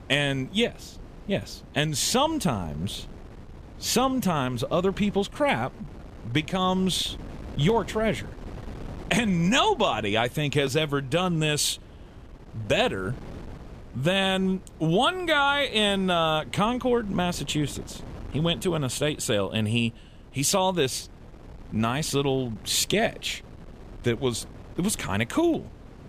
And yes. Yes. And sometimes sometimes other people's crap becomes your treasure. And nobody, I think, has ever done this better than one guy in uh, Concord, Massachusetts. He went to an estate sale and he he saw this nice little sketch that was it was kind of cool